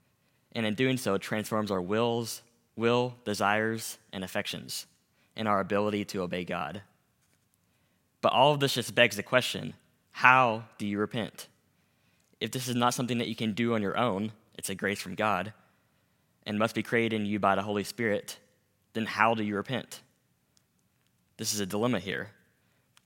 And in doing so, it transforms our wills, will, desires and affections and our ability to obey God. But all of this just begs the question, how do you repent? If this is not something that you can do on your own, it's a grace from God and must be created in you by the Holy Spirit. Then, how do you repent? This is a dilemma here.